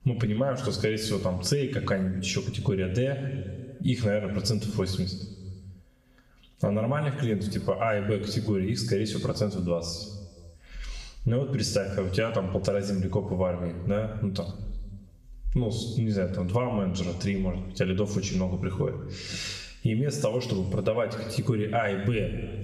мы понимаем, что, скорее всего, там C и какая-нибудь еще категория D, их, наверное, процентов 80. А нормальных клиентов типа А и Б категории, их, скорее всего, процентов 20. Ну вот представь, а у тебя там полтора землекопа в армии, да? Ну там, ну, не знаю, там два менеджера, три, может быть, а лидов очень много приходит. И вместо того, чтобы продавать категории А и Б